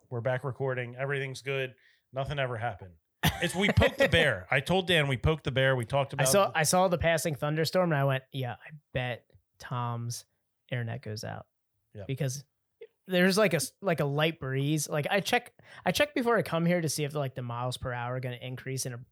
We're back recording. Everything's good. Nothing ever happened. If we poked the bear, I told Dan we poked the bear. We talked about I saw it. I saw the passing thunderstorm and I went, yeah, I bet Tom's internet goes out. Yeah. Because there's like a like a light breeze. Like I check I check before I come here to see if like the miles per hour are going to increase in a,